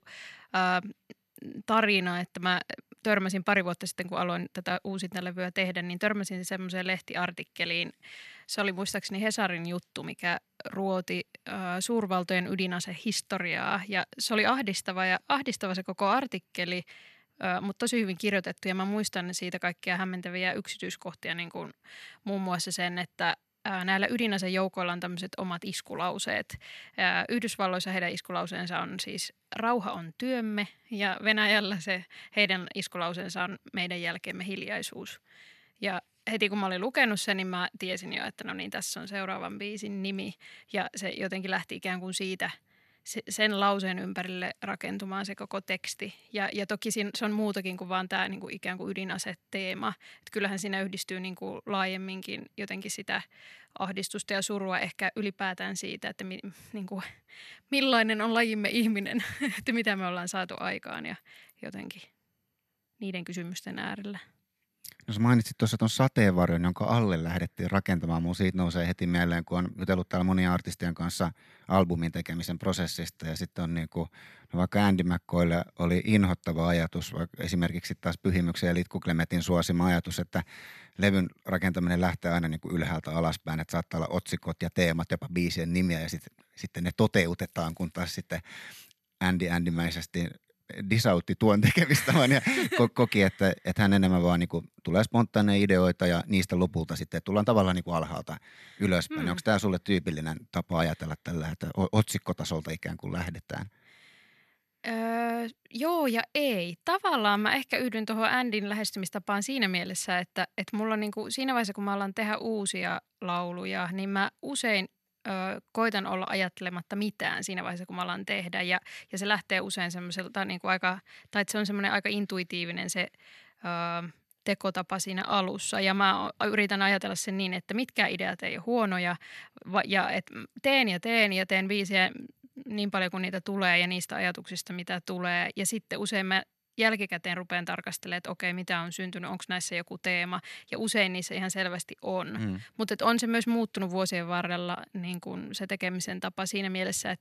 tarina, että mä törmäsin pari vuotta sitten, kun aloin tätä levyä tehdä, niin törmäsin se semmoiseen lehtiartikkeliin. Se oli muistaakseni Hesarin juttu, mikä ruoti ä, suurvaltojen ydinasehistoriaa ja se oli ahdistava ja ahdistava se koko artikkeli, ä, mutta tosi hyvin kirjoitettu ja mä muistan siitä kaikkia hämmentäviä yksityiskohtia, niin kuin muun muassa sen, että Näillä ydinasejoukoilla on tämmöiset omat iskulauseet. Yhdysvalloissa heidän iskulauseensa on siis rauha on työmme ja Venäjällä se heidän iskulauseensa on meidän jälkeemme hiljaisuus. Ja heti kun mä olin lukenut sen, niin mä tiesin jo, että no niin tässä on seuraavan viisin nimi ja se jotenkin lähti ikään kuin siitä sen lauseen ympärille rakentumaan se koko teksti. Ja, ja toki se on muutakin kuin vaan tämä niinku ikään kuin ydinaseteema. Kyllähän siinä yhdistyy niinku laajemminkin jotenkin sitä ahdistusta ja surua ehkä ylipäätään siitä, että mi, niinku, millainen on lajimme ihminen, että mitä me ollaan saatu aikaan ja jotenkin niiden kysymysten äärellä. No sä mainitsit tuossa tuon sateenvarjon, jonka alle lähdettiin rakentamaan. Mun siitä nousee heti mieleen, kun on jutellut täällä monien artistien kanssa albumin tekemisen prosessista. Ja sitten on niinku, no, vaikka Andy McCoylle oli inhottava ajatus, vaikka esimerkiksi taas pyhimyksen ja Litku Klementin suosima ajatus, että levyn rakentaminen lähtee aina niinku ylhäältä alaspäin. Että saattaa olla otsikot ja teemat, jopa biisien nimiä ja sitten sit ne toteutetaan, kun taas sitten Andy Andymäisesti disautti tuon tekemistä, vaan niin koki, että et hän enemmän vaan niin kuin, tulee spontaaneja ideoita ja niistä lopulta sitten että tullaan tavallaan niin kuin, alhaalta ylöspäin. Hmm. Onko tämä sulle tyypillinen tapa ajatella, tällä, että otsikkotasolta ikään kuin lähdetään? Öö, joo ja ei. Tavallaan mä ehkä yhdyn tuohon Andin lähestymistapaan siinä mielessä, että, että mulla on, niin kuin, siinä vaiheessa, kun mä alan tehdä uusia lauluja, niin mä usein Ö, koitan olla ajattelematta mitään siinä vaiheessa, kun mä alan tehdä. Ja, ja se lähtee usein semmoiselta, niin aika, tai se on semmoinen aika intuitiivinen se ö, tekotapa siinä alussa. Ja mä o, yritän ajatella sen niin, että mitkä ideat ei ole huonoja. Ja, teen ja teen ja teen viisiä niin paljon kuin niitä tulee ja niistä ajatuksista, mitä tulee. Ja sitten usein mä jälkikäteen rupean tarkastelemaan, että okei, mitä on syntynyt, onko näissä joku teema. Ja usein niissä ihan selvästi on. Mm. Mutta on se myös muuttunut vuosien varrella niin kun se tekemisen tapa siinä mielessä,